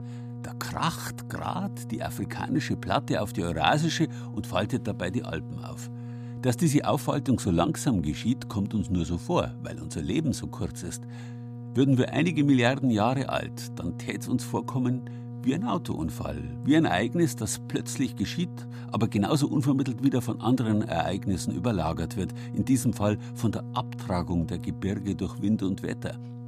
Da kracht grad die afrikanische Platte auf die eurasische und faltet dabei die Alpen auf. Dass diese Auffaltung so langsam geschieht, kommt uns nur so vor, weil unser Leben so kurz ist. Würden wir einige Milliarden Jahre alt, dann tät's uns vorkommen, wie ein Autounfall, wie ein Ereignis, das plötzlich geschieht, aber genauso unvermittelt wieder von anderen Ereignissen überlagert wird. In diesem Fall von der Abtragung der Gebirge durch Wind und Wetter.